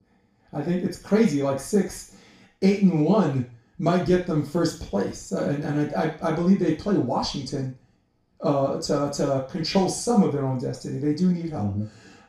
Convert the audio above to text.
I think it's crazy. Like six, eight and one might get them first place, uh, and and I, I I believe they play Washington, uh to, to control some of their own destiny. They do need help.